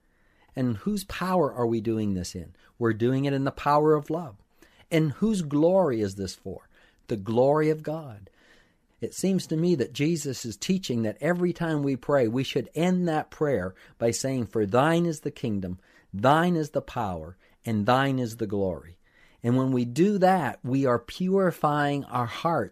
And whose power are we doing this in? We're doing it in the power of love. And whose glory is this for? The glory of God. It seems to me that Jesus is teaching that every time we pray, we should end that prayer by saying, For thine is the kingdom, thine is the power, and thine is the glory. And when we do that, we are purifying our